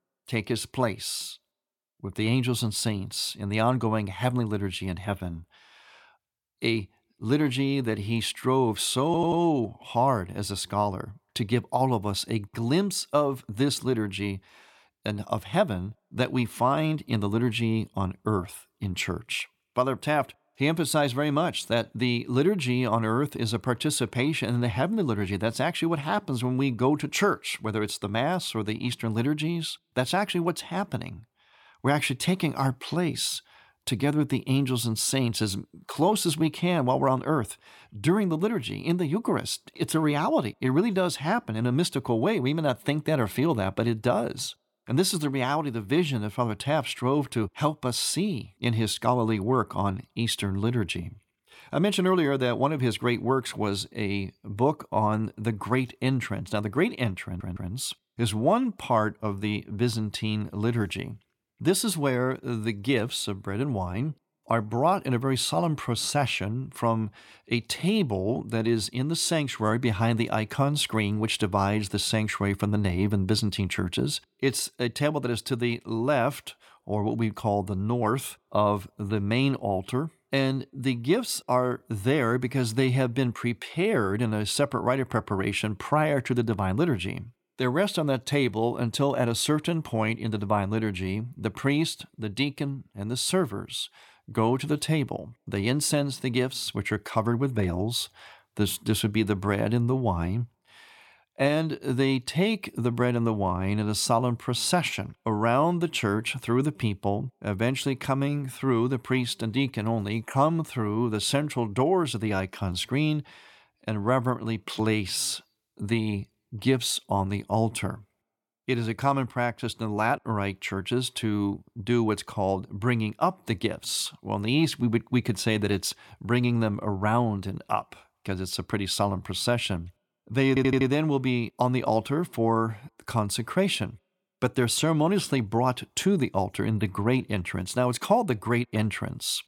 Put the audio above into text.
Take his place with the angels and saints in the ongoing heavenly liturgy in heaven, a liturgy that he strove so hard as a scholar to give all of us a glimpse of this liturgy and of heaven that we find in the liturgy on earth in church. Father Taft. He emphasized very much that the liturgy on earth is a participation in the heavenly liturgy. That's actually what happens when we go to church, whether it's the Mass or the Eastern liturgies. That's actually what's happening. We're actually taking our place together with the angels and saints as close as we can while we're on earth during the liturgy, in the Eucharist. It's a reality. It really does happen in a mystical way. We may not think that or feel that, but it does. And this is the reality, the vision that Father Taft strove to help us see in his scholarly work on Eastern liturgy. I mentioned earlier that one of his great works was a book on the Great Entrance. Now, the Great Entrance is one part of the Byzantine liturgy. This is where the gifts of bread and wine. Are brought in a very solemn procession from a table that is in the sanctuary behind the icon screen, which divides the sanctuary from the nave in Byzantine churches. It's a table that is to the left, or what we call the north, of the main altar. And the gifts are there because they have been prepared in a separate rite of preparation prior to the Divine Liturgy. They rest on that table until, at a certain point in the Divine Liturgy, the priest, the deacon, and the servers go to the table. They incense the gifts, which are covered with veils. This, this would be the bread and the wine. And they take the bread and the wine in a solemn procession around the church through the people, eventually coming through the priest and deacon only, come through the central doors of the icon screen and reverently place the Gifts on the altar. It is a common practice in the Latin Rite churches to do what's called bringing up the gifts. Well, in the East, we, would, we could say that it's bringing them around and up because it's a pretty solemn procession. They then will be on the altar for the consecration, but they're ceremoniously brought to the altar in the great entrance. Now, it's called the great entrance